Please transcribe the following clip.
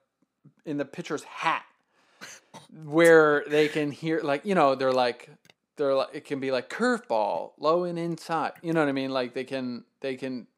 in the pitcher's hat where they can hear like you know they're like they're like it can be like curveball low and inside, you know what I mean like they can they can